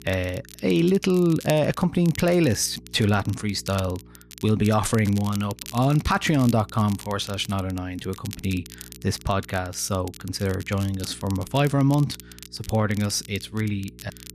a little uh, accompanying playlist to latin freestyle We'll be offering one up on patreon.com forward slash not nine to accompany this podcast. So consider joining us for a five or a month supporting us. It's really uh,